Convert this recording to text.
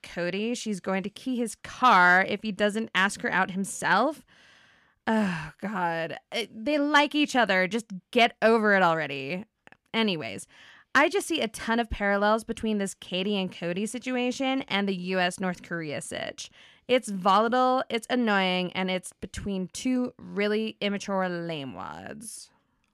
Cody she's going to key his car if he doesn't ask her out himself. Oh, God. They like each other. Just get over it already. Anyways. I just see a ton of parallels between this Katie and Cody situation and the U.S.-North Korea sitch. It's volatile, it's annoying, and it's between two really immature lame wads.